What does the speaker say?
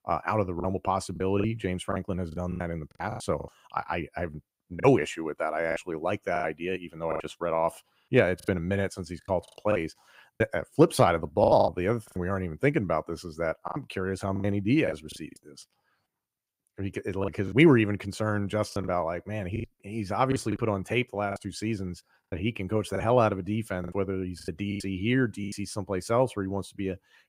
uh, out of the realm of possibility. James Franklin has done that in the past. So I- I- I've no issue with that. I actually like that idea, even though I just read off. Yeah, it's been a minute since he's called some plays. The flip side of the ball. The other thing we aren't even thinking about this is that I'm curious how Manny Diaz receives this. Like, because we were even concerned, Justin, about like, man, he's he's obviously put on tape the last two seasons that he can coach the hell out of a defense, whether he's the DC here, DC someplace else, where he wants to be a